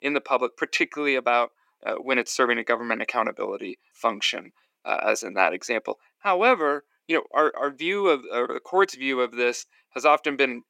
in the public, particularly about uh, when it's serving a government accountability function, uh, as in that example. However, you know, our, our view of or the court's view of this. Has often been